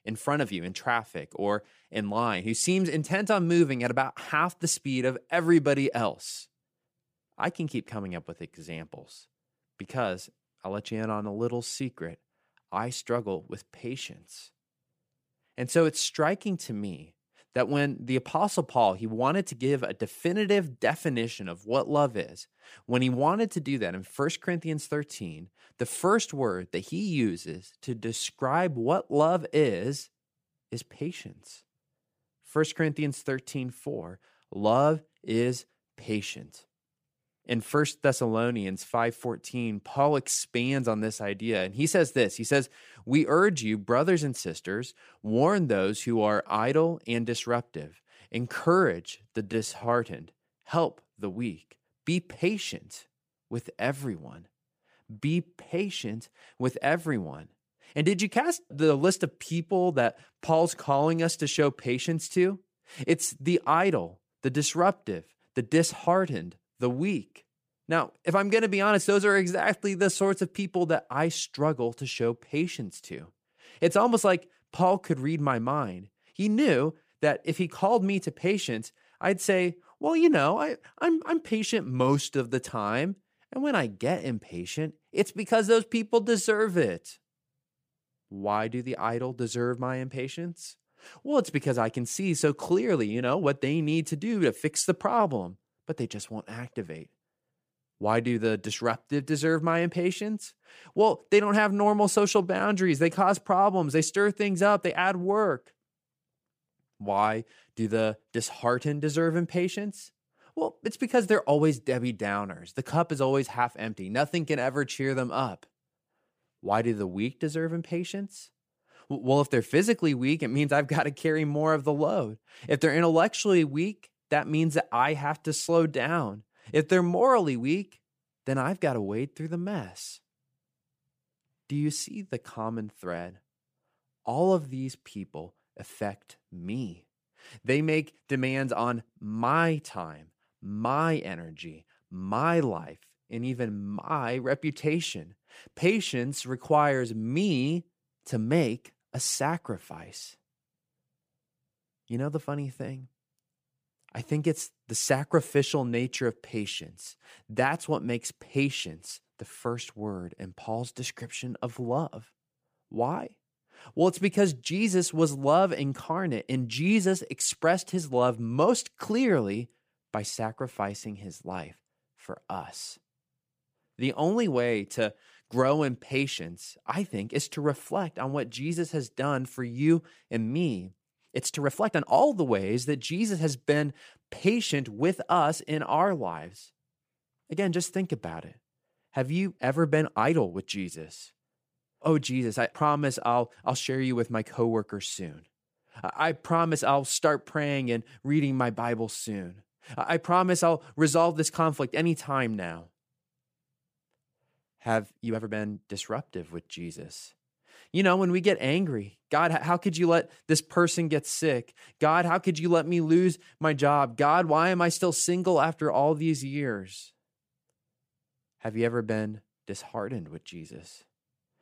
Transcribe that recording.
in front of you in traffic or in line who seems intent on moving at about half the speed of everybody else? i can keep coming up with examples because i'll let you in on a little secret i struggle with patience and so it's striking to me that when the apostle paul he wanted to give a definitive definition of what love is when he wanted to do that in 1 corinthians 13 the first word that he uses to describe what love is is patience 1 corinthians 13 4 love is patience in 1 thessalonians 5.14, paul expands on this idea, and he says this. he says, we urge you, brothers and sisters, warn those who are idle and disruptive. encourage the disheartened. help the weak. be patient with everyone. be patient with everyone. and did you cast the list of people that paul's calling us to show patience to? it's the idle, the disruptive, the disheartened, the weak now if i'm going to be honest those are exactly the sorts of people that i struggle to show patience to it's almost like paul could read my mind he knew that if he called me to patience i'd say well you know I, I'm, I'm patient most of the time and when i get impatient it's because those people deserve it why do the idle deserve my impatience well it's because i can see so clearly you know what they need to do to fix the problem but they just won't activate why do the disruptive deserve my impatience? Well, they don't have normal social boundaries. They cause problems. They stir things up. They add work. Why do the disheartened deserve impatience? Well, it's because they're always Debbie Downers. The cup is always half empty. Nothing can ever cheer them up. Why do the weak deserve impatience? Well, if they're physically weak, it means I've got to carry more of the load. If they're intellectually weak, that means that I have to slow down. If they're morally weak, then I've got to wade through the mess. Do you see the common thread? All of these people affect me. They make demands on my time, my energy, my life, and even my reputation. Patience requires me to make a sacrifice. You know the funny thing? I think it's the sacrificial nature of patience. That's what makes patience the first word in Paul's description of love. Why? Well, it's because Jesus was love incarnate and Jesus expressed his love most clearly by sacrificing his life for us. The only way to grow in patience, I think, is to reflect on what Jesus has done for you and me. It's to reflect on all the ways that Jesus has been patient with us in our lives again just think about it have you ever been idle with jesus oh jesus i promise i'll i'll share you with my coworkers soon i promise i'll start praying and reading my bible soon i promise i'll resolve this conflict anytime now have you ever been disruptive with jesus you know when we get angry god how could you let this person get sick god how could you let me lose my job god why am i still single after all these years have you ever been disheartened with jesus